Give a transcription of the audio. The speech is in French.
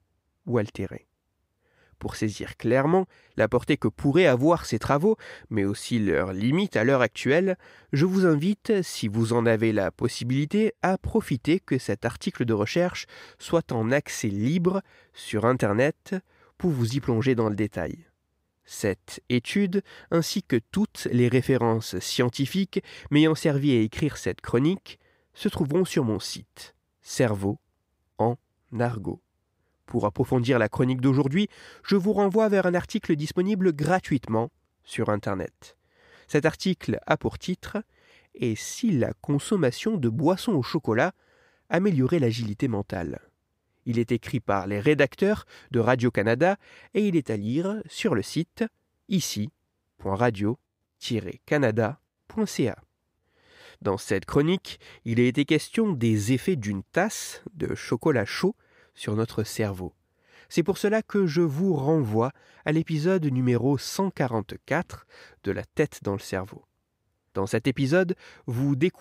ou altérée. Pour saisir clairement la portée que pourraient avoir ces travaux, mais aussi leurs limites à l'heure actuelle, je vous invite, si vous en avez la possibilité, à profiter que cet article de recherche soit en accès libre sur Internet pour vous y plonger dans le détail. Cette étude, ainsi que toutes les références scientifiques m'ayant servi à écrire cette chronique, se trouveront sur mon site Cerveau en Argot. Pour approfondir la chronique d'aujourd'hui, je vous renvoie vers un article disponible gratuitement sur Internet. Cet article a pour titre Et si la consommation de boissons au chocolat améliorait l'agilité mentale. Il est écrit par les rédacteurs de Radio-Canada et il est à lire sur le site ici.radio-canada.ca. Dans cette chronique, il a été question des effets d'une tasse de chocolat chaud sur notre cerveau. C'est pour cela que je vous renvoie à l'épisode numéro 144 de la tête dans le cerveau. Dans cet épisode, vous